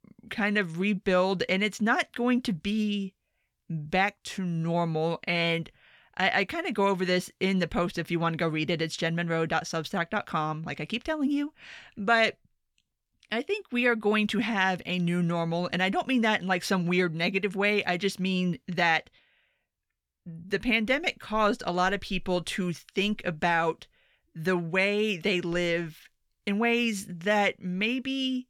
kind of rebuild and it's not going to be back to normal and I, I kind of go over this in the post if you want to go read it. It's jenmonroe.substack.com, like I keep telling you. But I think we are going to have a new normal. And I don't mean that in like some weird negative way. I just mean that the pandemic caused a lot of people to think about the way they live in ways that maybe.